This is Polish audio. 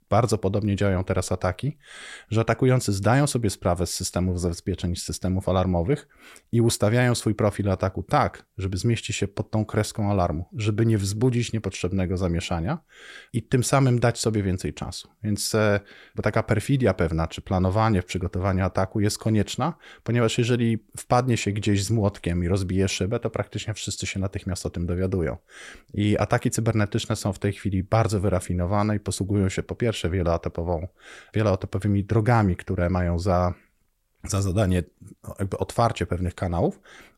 Bardzo podobnie działają teraz ataki, że atakujący zdają sobie sprawę z systemów zabezpieczeń, z systemów alarmowych i ustawiają swój profil ataku tak, żeby zmieścić się pod tą kreską alarmu, żeby nie wzbudzić niepotrzebnego zamieszania i tym samym dać sobie więcej czasu. Więc bo taka perfidia pewna, czy planowanie, przygotowanie ataku jest konieczna, ponieważ jeżeli wpadnie się gdzieś z młotkiem i rozbije szybę, to praktycznie wszyscy się natychmiast o tym dowiadują. I ataki cybernetyczne są w tej chwili bardzo wyrafinowane i posługują się, po pierwsze, wieloatopowymi drogami, które mają za, za zadanie jakby otwarcie pewnych kanałów,